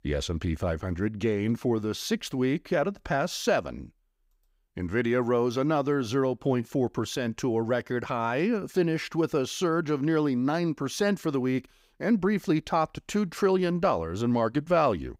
the S&P 500 gained for the 6th week out of the past 7. Nvidia rose another 0.4% to a record high, finished with a surge of nearly 9% for the week, and briefly topped 2 trillion dollars in market value.